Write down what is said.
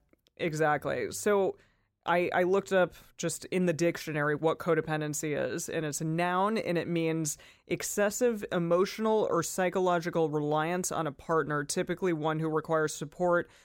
exactly so i i looked up just in the dictionary what codependency is and it's a noun and it means excessive emotional or psychological reliance on a partner typically one who requires support